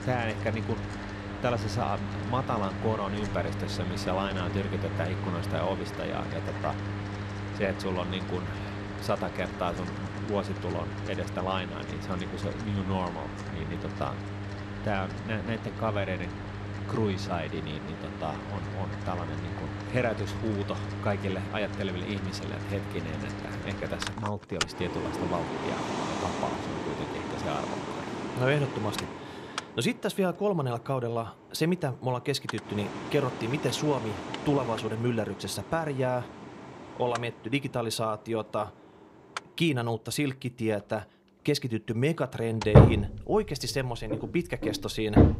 tämä ehkä niin kuin tällaisessa matalan koron ympäristössä, missä lainaa tyrkytetään ikkunoista ja ovista ja, ja tota, se, että sulla on niin kuin sata kertaa sun vuositulon edestä lainaa, niin se on niin kuin se new normal. Niin, niin tota, tää on näiden kavereiden cruisaidi niin, niin tota, on, on tällainen niin kuin herätyshuuto kaikille ajatteleville ihmisille, että hetkinen, että ehkä tässä maltti olisi tietynlaista valttia ja vapaus on kuitenkin ehkä se arvokkain. No ehdottomasti. No sitten tässä vielä kolmannella kaudella se, mitä me ollaan keskitytty, niin kerrottiin, miten Suomi tulevaisuuden myllerryksessä pärjää olla mietitty digitalisaatiota, Kiinan uutta silkkitietä, keskitytty megatrendeihin, oikeasti semmoisiin niin pitkäkestoisiin